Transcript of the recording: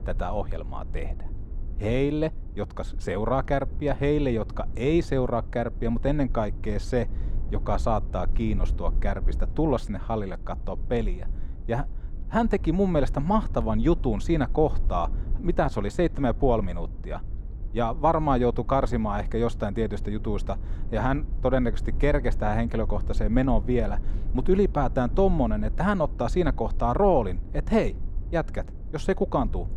tätä ohjelmaa tehdään. Heille, jotka seuraa kärppiä, heille, jotka ei seuraa kärppiä, mutta ennen kaikkea se, joka saattaa kiinnostua kärpistä, tulla sinne hallille katsoa peliä. Ja hän teki mun mielestä mahtavan jutun siinä kohtaa, mitä se oli, 7,5 minuuttia. Ja varmaan joutui karsimaan ehkä jostain tietystä jutuista, ja hän todennäköisesti kerkestää henkilökohtaiseen menoon vielä. Mutta ylipäätään tommonen, että hän ottaa siinä kohtaa roolin, että hei, jätkät, jos ei kukaan tuu,